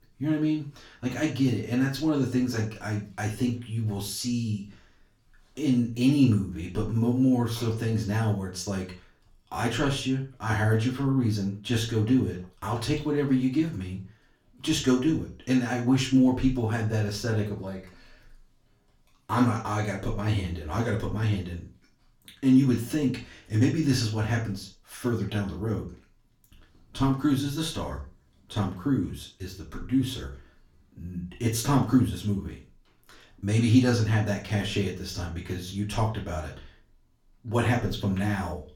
You know what I mean? Like, I get it. And that's one of the things I, I, I think you will see in any movie, but m- more so things now where it's like, I trust you. I hired you for a reason. Just go do it. I'll take whatever you give me just go do it. And I wish more people had that aesthetic of like I'm not I got to put my hand in. I got to put my hand in. And you would think and maybe this is what happens further down the road. Tom Cruise is the star. Tom Cruise is the producer. It's Tom Cruise's movie. Maybe he doesn't have that cachet at this time because you talked about it. What happens from now